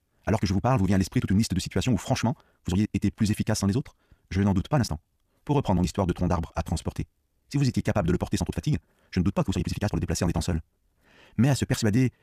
Alors que je vous parle, vous vient à l'esprit toute une liste de situations où franchement, vous auriez été plus efficace sans les autres Je n'en doute pas un instant. Pour reprendre mon histoire de tronc d'arbre à transporter, si vous étiez capable de le porter sans trop de fatigue, je ne doute pas que vous seriez plus efficace pour le déplacer en étant seul. Mais à se persuader